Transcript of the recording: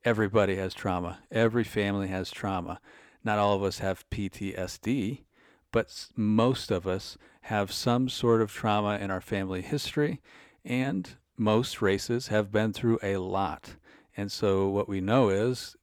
Everybody has trauma. Every family has trauma. Not all of us have PTSD, but most of us have some sort of trauma in our family history. And most races have been through a lot. And so, what we know is